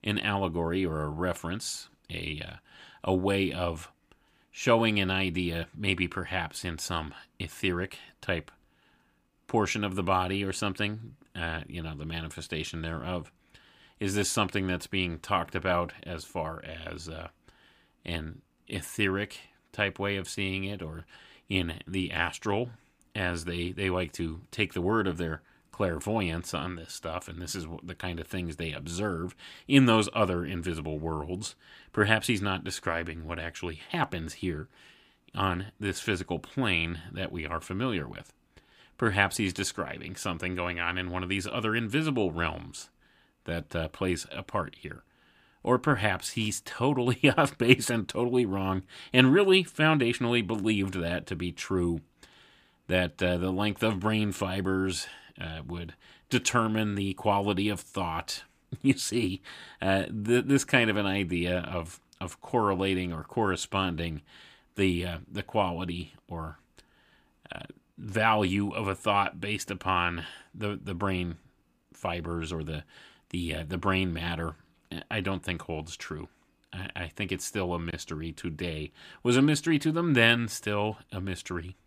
an allegory or a reference, a uh, a way of showing an idea, maybe perhaps in some etheric type portion of the body or something? Uh, you know, the manifestation thereof. Is this something that's being talked about as far as uh, an etheric type way of seeing it or in the astral, as they, they like to take the word of their clairvoyance on this stuff? And this is what, the kind of things they observe in those other invisible worlds. Perhaps he's not describing what actually happens here on this physical plane that we are familiar with. Perhaps he's describing something going on in one of these other invisible realms that uh, plays a part here or perhaps he's totally off base and totally wrong and really foundationally believed that to be true that uh, the length of brain fibers uh, would determine the quality of thought you see uh, th- this kind of an idea of, of correlating or corresponding the uh, the quality or uh, value of a thought based upon the the brain fibers or the the, uh, the brain matter I don't think holds true I, I think it's still a mystery today was a mystery to them then still a mystery